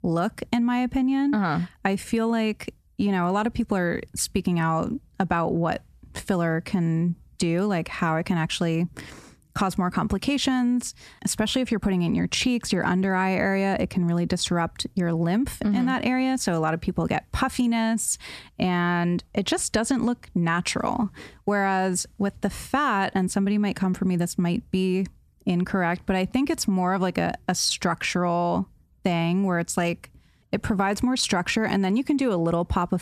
look in my opinion uh-huh. i feel like you know a lot of people are speaking out about what filler can do like how it can actually cause more complications Especially if you're putting it in your cheeks, your under eye area, it can really disrupt your lymph mm-hmm. in that area. So, a lot of people get puffiness and it just doesn't look natural. Whereas with the fat, and somebody might come for me, this might be incorrect, but I think it's more of like a, a structural thing where it's like it provides more structure and then you can do a little pop of